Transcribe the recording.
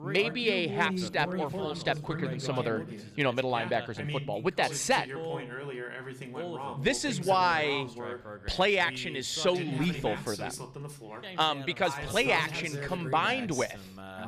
maybe a half step or full step quicker than some other you know middle linebackers in football. With that said, this is why play action is so lethal for them um, because play action combined with